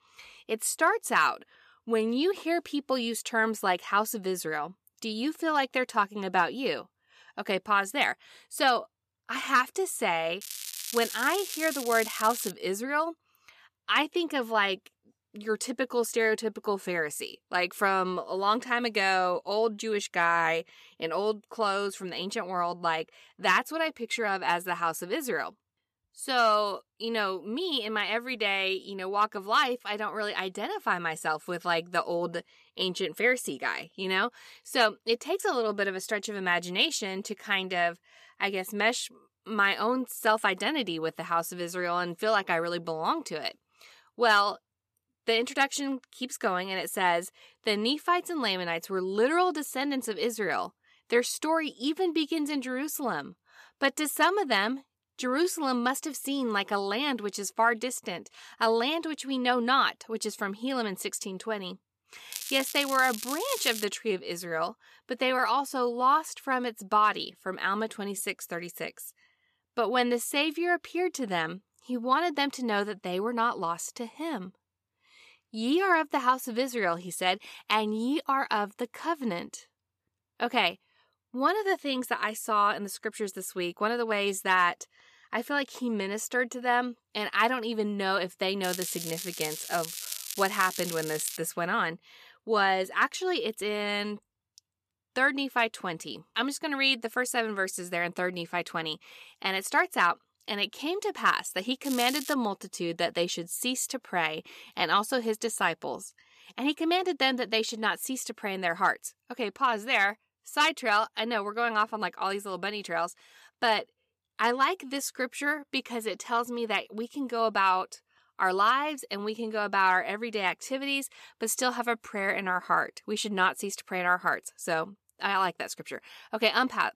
it starts out when you hear people use terms like house of israel do you feel like they're talking about you okay pause there so I have to say, when I hear the word house of Israel, I think of like your typical stereotypical Pharisee, like from a long time ago, old Jewish guy in old clothes from the ancient world. Like that's what I picture of as the house of Israel. So, you know, me in my everyday, you know, walk of life, I don't really identify myself with like the old ancient Pharisee guy, you know? So it takes a little bit of a stretch of imagination to kind of, I guess, mesh my own self identity with the house of Israel and feel like I really belong to it. Well, the introduction keeps going and it says the Nephites and Lamanites were literal descendants of Israel. Their story even begins in Jerusalem. But to some of them, Jerusalem must have seen like a land which is far distant, a land which we know not, which is from Helam in sixteen twenty. Yes, they were a branch of the tree of Israel, but they were also lost from its body, from Alma twenty six thirty six. But when the Savior appeared to them, he wanted them to know that they were not lost to him. Ye are of the house of Israel, he said, and ye are of the covenant. Okay, one of the things that I saw in the scriptures this week, one of the ways that I feel like he ministered to them, and I don't even know if they know the significance of what happened when this, this went on, was actually it's in 3rd Nephi 20. I'm just going to read the first seven verses there in 3rd Nephi 20. And it starts out, and it came to pass that he commanded the multitude that they should cease to pray, and also his disciples. And he commanded them that they should not cease to pray in their hearts. Okay, pause there. Side trail, I know we're going off on like all these little bunny trails, but I like this scripture because it tells me that we can go about our lives and we can go about our everyday activities, but still have a prayer in our heart. We should not cease to pray in our hearts. So I like that scripture. Okay, um,